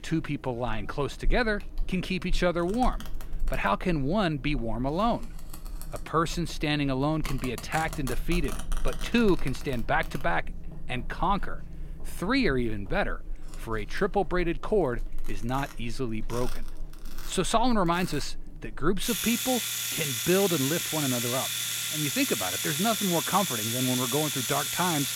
two people lying close together can keep each other warm. But how can one be warm alone? A person standing alone can be attacked and defeated, but two can stand back to back and conquer. Three are even better, for a triple braided cord is not easily broken. So Solomon reminds us that groups of people can build and lift one another up. And you think about it, there's nothing more comforting than when we're going through dark times